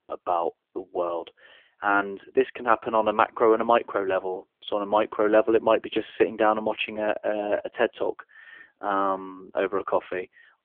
about the world. And this can happen on a macro and a micro level. So on a micro level, it might be just sitting down and watching a, a, a TED talk um, over a coffee.